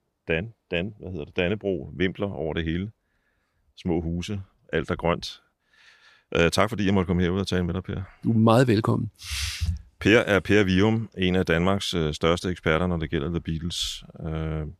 Dan, Dan, hvad hedder det? Dannebro, vimpler over det hele. Små huse, alt er grønt. Uh, tak fordi jeg måtte komme herud og tale med dig, per. Du er meget velkommen. Per er Per Vium, en af Danmarks største eksperter, når det gælder The Beatles.